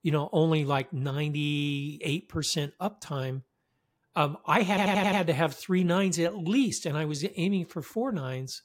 you know only like ninety-eight percent uptime. Um, I had to have three nines at least, and I was aiming for four nines